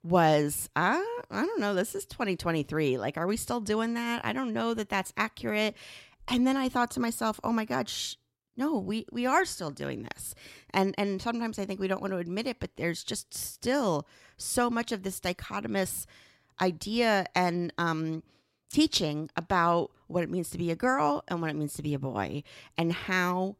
was, uh, I don't know, this is 2023. Like, are we still doing that? I don't know that that's accurate. And then I thought to myself, "Oh my God, sh- no! We, we are still doing this." And and sometimes I think we don't want to admit it, but there's just still so much of this dichotomous idea and um, teaching about what it means to be a girl and what it means to be a boy, and how